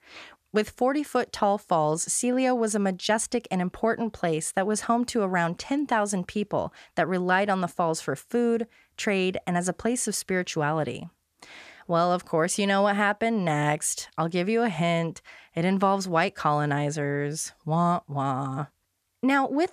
With 40 foot tall falls, Celio was a majestic and important place that was home to around 10,000 people that relied on the falls for food, trade, and as a place of spirituality. Well, of course, you know what happened next. I'll give you a hint. It involves white colonizers. Wah wah. Now, with